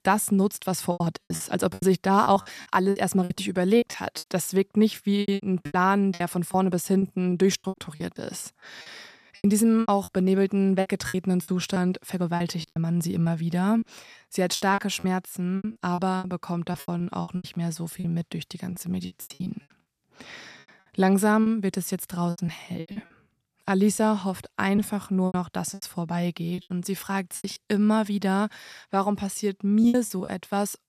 das nutzt, was vor Ort ist, als ob er sich da auch alles erstmal richtig überlegt hat. Das wirkt nicht wie ein Plan, der von vorne bis hinten durchstrukturiert ist. In diesem auch benebelten, weggetretenen Zustand vergewaltigt der Mann sie immer wieder. Sie hat starke Schmerzen, aber bekommt davon auch nicht mehr so viel mit durch die ganze Medizin. Langsam wird es jetzt draußen hell. Alisa hofft einfach nur noch, dass es vorbeigeht und sie fragt sich immer wieder, warum passiert mir so etwas?